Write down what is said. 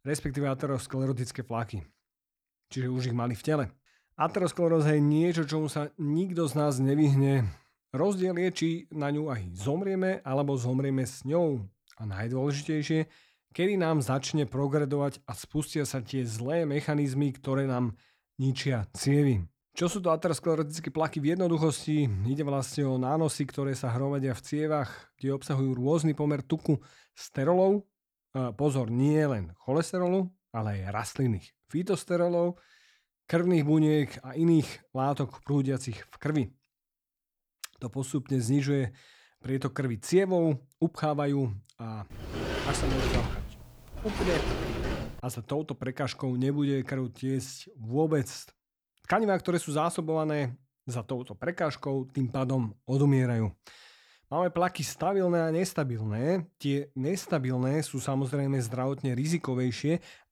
respektíve aterosklerotické plaky, Čiže už ich mali v tele. Ateroskleróza je niečo, čomu sa nikto z nás nevyhne. Rozdiel je, či na ňu aj zomrieme, alebo zomrieme s ňou. A najdôležitejšie, kedy nám začne progredovať a spustia sa tie zlé mechanizmy, ktoré nám ničia cievy. Čo sú to aterosklerotické plaky v jednoduchosti? Ide vlastne o nánosy, ktoré sa hromadia v cievach, kde obsahujú rôzny pomer tuku sterolov, Pozor, nie len cholesterolu, ale aj rastlinných fitosterolov, krvných buniek a iných látok prúdiacich v krvi. To postupne znižuje prietok krvi cievou, upchávajú a až sa môže zapchať úplne a sa touto prekážkou nebude krv tiesť vôbec. Tkanivá, ktoré sú zásobované za touto prekážkou, tým pádom odumierajú. Máme plaky stabilné a nestabilné. Tie nestabilné sú samozrejme zdravotne rizikovejšie